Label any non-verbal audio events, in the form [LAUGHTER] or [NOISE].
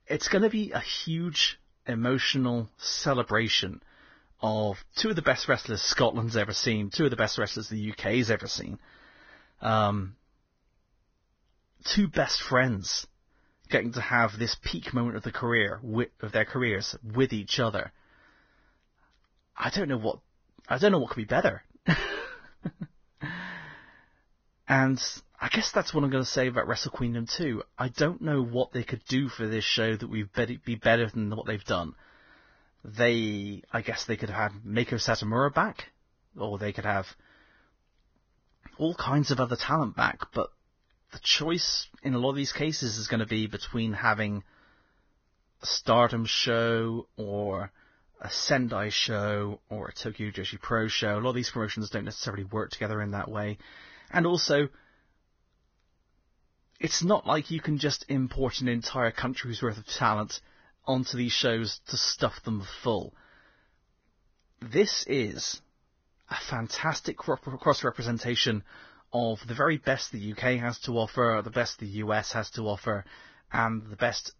it's going to be a huge emotional celebration of two of the best wrestlers Scotland's ever seen two of the best wrestlers the UK's ever seen um two best friends Getting to have this peak moment of the career of their careers with each other, I don't know what I don't know what could be better. [LAUGHS] and I guess that's what I'm going to say about Wrestle Kingdom Two. I don't know what they could do for this show that would be better than what they've done. They, I guess, they could have had Makoto back, or they could have all kinds of other talent back, but. The choice in a lot of these cases is going to be between having a stardom show or a Sendai show or a Tokyo Joshi Pro show. A lot of these promotions don't necessarily work together in that way. And also, it's not like you can just import an entire country's worth of talent onto these shows to stuff them full. This is a fantastic cross representation. Of the very best the UK has to offer. The best the US has to offer. And the best